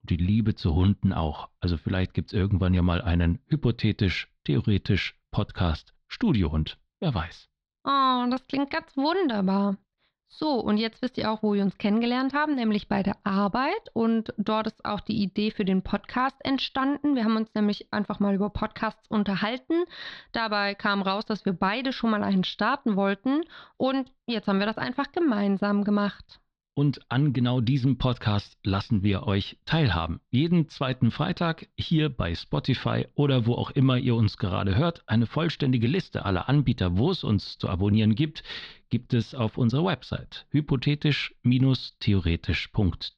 Die Liebe zu Hunden auch. Also vielleicht gibt es irgendwann ja mal einen hypothetisch, theoretisch Podcast-Studiohund. Wer weiß. Oh, das klingt ganz wunderbar. So, und jetzt wisst ihr auch, wo wir uns kennengelernt haben, nämlich bei der Arbeit. Und dort ist auch die Idee für den Podcast entstanden. Wir haben uns nämlich einfach mal über Podcasts unterhalten. Dabei kam raus, dass wir beide schon mal einen starten wollten. Und jetzt haben wir das einfach gemeinsam gemacht. Und an genau diesem Podcast lassen wir euch teilhaben. Jeden zweiten Freitag hier bei Spotify oder wo auch immer ihr uns gerade hört, eine vollständige Liste aller Anbieter, wo es uns zu abonnieren gibt, gibt es auf unserer Website